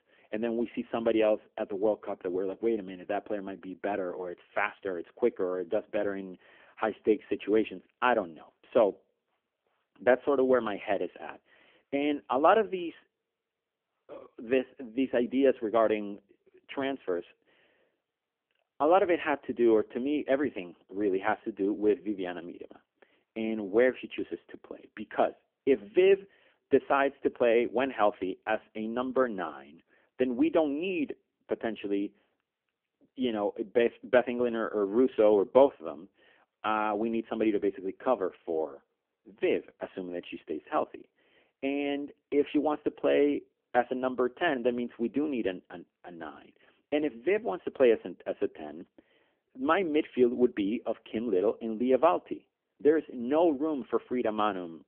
and then we see somebody else at the World Cup that we're like, wait a minute, that player might be better, or it's faster, it's quicker, or it does better in high-stakes situations. I don't know. So that's sort of where my head is at. And a lot of these this these ideas regarding transfers, a lot of it had to do, or to me, everything really has to do with Viviana Miedema and where she chooses to play, because if Viv decides to play, when healthy, as a number 9, then we don't need, potentially, you know, Beth, Beth England or, or Russo or both of them. Uh, we need somebody to basically cover for Viv, assuming that she stays healthy. And if she wants to play as a number 10, that means we do need an, an, a 9. And if Viv wants to play as, an, as a 10, my midfield would be of Kim Little and Leah Valti. There is no room for Frida Manum